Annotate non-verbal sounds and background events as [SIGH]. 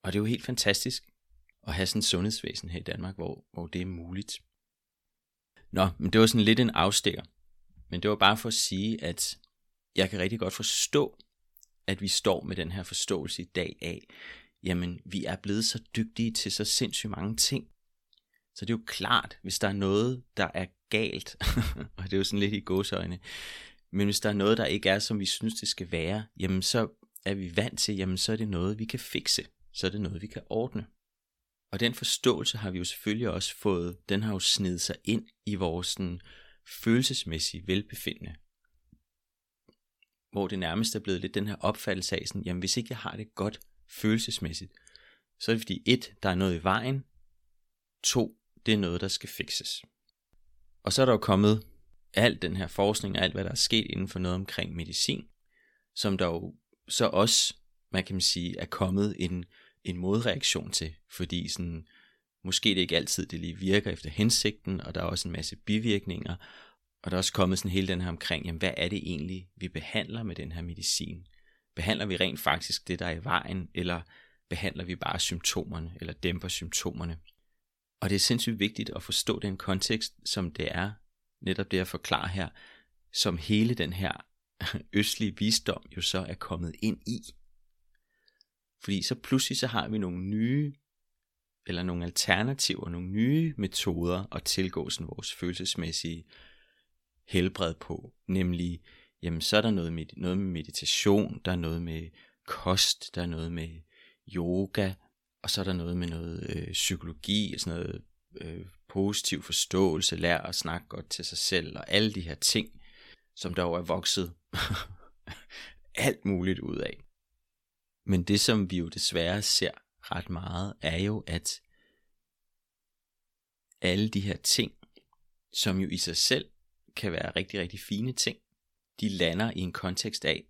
Og det var helt fantastisk at have sådan en sundhedsvæsen her i Danmark, hvor, hvor det er muligt. Nå, men det var sådan lidt en afstikker. Men det var bare for at sige, at jeg kan rigtig godt forstå, at vi står med den her forståelse i dag af, jamen vi er blevet så dygtige til så sindssygt mange ting. Så det er jo klart, hvis der er noget, der er galt, [LAUGHS] og det er jo sådan lidt i godsøjene, men hvis der er noget, der ikke er, som vi synes, det skal være, jamen så er vi vant til, jamen så er det noget, vi kan fikse. så er det noget, vi kan ordne. Og den forståelse har vi jo selvfølgelig også fået, den har jo snedet sig ind i vores sådan, følelsesmæssige velbefindende hvor det nærmest er blevet lidt den her opfattelse af, sådan, jamen hvis ikke jeg har det godt følelsesmæssigt, så er det fordi et, der er noget i vejen, to, det er noget, der skal fikses. Og så er der jo kommet alt den her forskning og alt, hvad der er sket inden for noget omkring medicin, som der jo så også, man kan sige, er kommet en, en modreaktion til, fordi sådan, måske det ikke altid det lige virker efter hensigten, og der er også en masse bivirkninger, og der er også kommet sådan hele den her omkring, jamen hvad er det egentlig, vi behandler med den her medicin? Behandler vi rent faktisk det, der er i vejen, eller behandler vi bare symptomerne, eller dæmper symptomerne? Og det er sindssygt vigtigt at forstå den kontekst, som det er, netop det jeg forklarer her, som hele den her østlige visdom jo så er kommet ind i. Fordi så pludselig så har vi nogle nye, eller nogle alternativer, nogle nye metoder at tilgå sådan vores følelsesmæssige, helbred på, nemlig jamen så er der noget med, noget med meditation der er noget med kost der er noget med yoga og så er der noget med noget øh, psykologi, sådan noget øh, positiv forståelse, lære at snakke godt til sig selv og alle de her ting som der jo er vokset [LAUGHS] alt muligt ud af men det som vi jo desværre ser ret meget er jo at alle de her ting som jo i sig selv kan være rigtig rigtig fine ting. De lander i en kontekst af